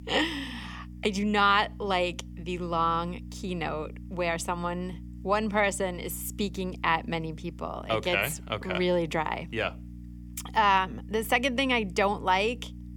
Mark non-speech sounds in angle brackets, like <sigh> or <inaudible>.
<laughs> i do not like the long keynote where someone one person is speaking at many people it okay. gets okay. really dry yeah um, the second thing i don't like